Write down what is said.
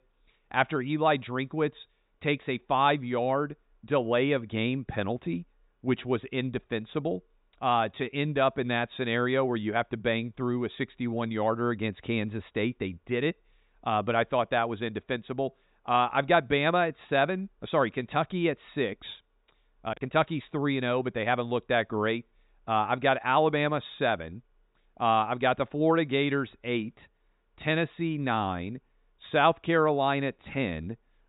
after eli drinkwitz takes a 5-yard delay of game penalty. Which was indefensible uh, to end up in that scenario where you have to bang through a 61 yarder against Kansas State. They did it, uh, but I thought that was indefensible. Uh, I've got Bama at seven. Sorry, Kentucky at six. Uh, Kentucky's three and oh, but they haven't looked that great. Uh, I've got Alabama seven. Uh, I've got the Florida Gators eight, Tennessee nine, South Carolina 10.